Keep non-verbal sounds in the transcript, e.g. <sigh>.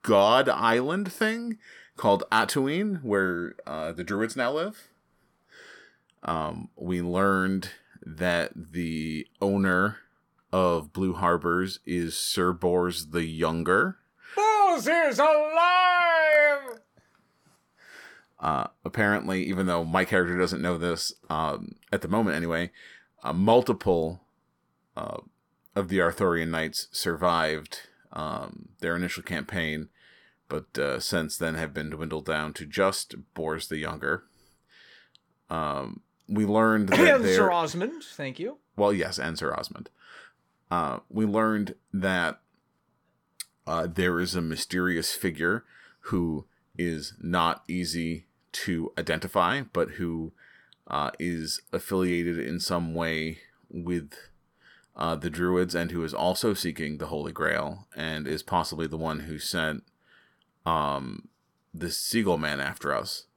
god island thing called Atuin, where uh, the druids now live. Um, we learned that the owner. Of Blue Harbors is Sir Bors the Younger. Bors is alive! Uh, Apparently, even though my character doesn't know this, um, at the moment anyway, uh, multiple uh, of the Arthurian knights survived um, their initial campaign, but uh, since then have been dwindled down to just Bors the Younger. Um, We learned that. <coughs> And Sir Osmond, thank you. Well, yes, and Sir Osmond. Uh, we learned that uh, there is a mysterious figure who is not easy to identify, but who uh, is affiliated in some way with uh, the Druids and who is also seeking the Holy Grail and is possibly the one who sent um, the Seagull Man after us.